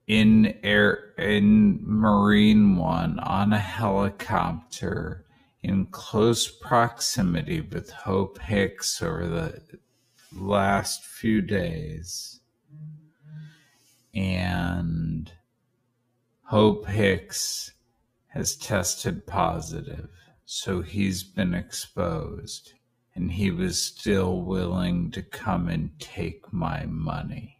in air in Marine One, on a helicopter, in close proximity with Hope Hicks over the last few days. And Hope Hicks has tested positive, so he's been exposed, and he was still willing to come and take my money.